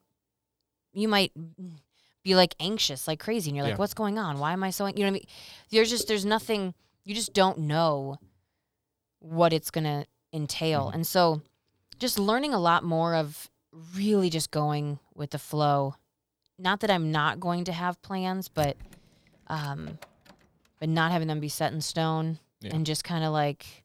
you might be like anxious like crazy, and you're yeah. like, "What's going on? Why am I so?" Ang-? You know, what I mean, there's just there's nothing. You just don't know what it's gonna entail, mm-hmm. and so just learning a lot more of really just going with the flow. Not that I'm not going to have plans, but um, but not having them be set in stone, yeah. and just kind of like.